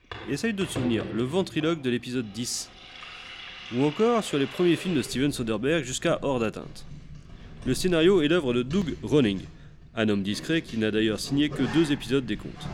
essaye de te souvenir, le ventriloque de l'épisode 10. Ou encore sur les premiers films de Steven Soderbergh jusqu'à Hors d'atteinte. Le scénario est l'œuvre de Doug Ronning, un homme discret qui n'a d'ailleurs signé que deux épisodes des contes.